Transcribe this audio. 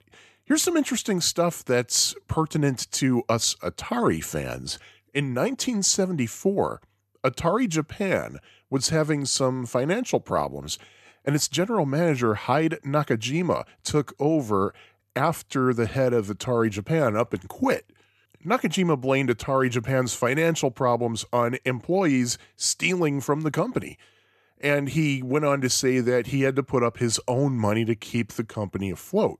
here's some interesting stuff that's pertinent to us Atari fans. In 1974, Atari Japan was having some financial problems, and its general manager, Hyde Nakajima, took over after the head of Atari Japan up and quit. Nakajima blamed Atari Japan's financial problems on employees stealing from the company, and he went on to say that he had to put up his own money to keep the company